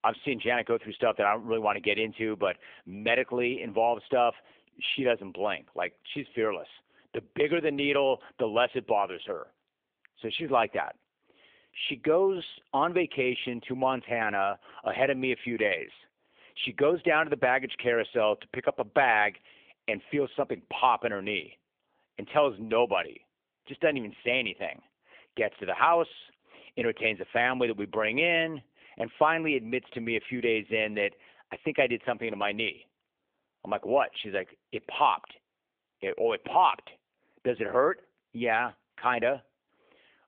I've seen Janet go through stuff that I don't really want to get into, but medically involved stuff, she doesn't blink. Like she's fearless. The bigger the needle, the less it bothers her. So she's like that. She goes on vacation to Montana ahead of me a few days. She goes down to the baggage carousel to pick up a bag and feels something pop in her knee and tells nobody, just doesn't even say anything. Gets to the house, entertains a family that we bring in, and finally admits to me a few days in that I think I did something to my knee. I'm like, what? She's like, it popped. It, oh, it popped. Does it hurt? Yeah, kind of.